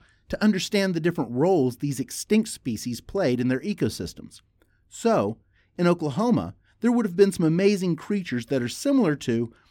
to understand the different roles these extinct species played in their ecosystems so in oklahoma there would have been some amazing creatures that are similar to,